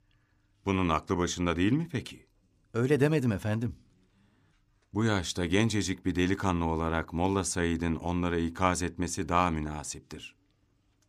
Bunun aklı başında değil mi peki? Öyle demedim efendim. Bu yaşta gencecik bir delikanlı olarak Molla Said'in onlara ikaz etmesi daha münasiptir.